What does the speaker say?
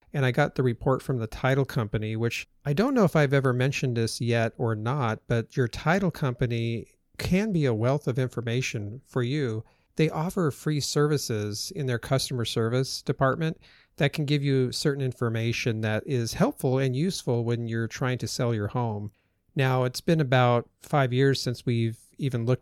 and I got the report from the title company, which I don't know if I've ever mentioned this yet or not, but your title company can be a wealth of information for you. They offer free services in their customer service department that can give you certain information that is helpful and useful when you're trying to sell your home. Now, it's been about five years since we've even